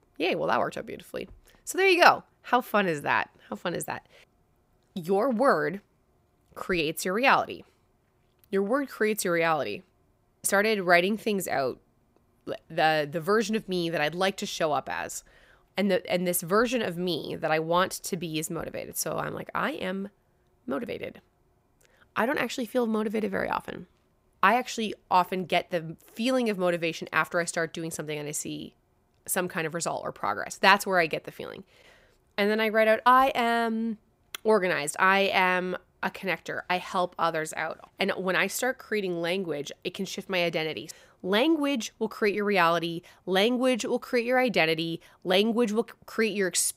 Yay! Well, that worked out beautifully. So there you go. How fun is that? How fun is that? Your word creates your reality. Your word creates your reality. I started writing things out the the version of me that I'd like to show up as. And the and this version of me that I want to be is motivated. So I'm like I am motivated. I don't actually feel motivated very often. I actually often get the feeling of motivation after I start doing something and I see some kind of result or progress. That's where I get the feeling. And then I write out I am Organized. I am a connector. I help others out. And when I start creating language, it can shift my identity. Language will create your reality. Language will create your identity. Language will create your